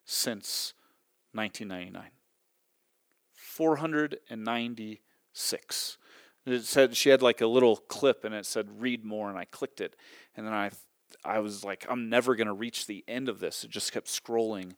since 1999 496 and it said, she had like a little clip and it said read more and i clicked it and then i, th- I was like i'm never going to reach the end of this it just kept scrolling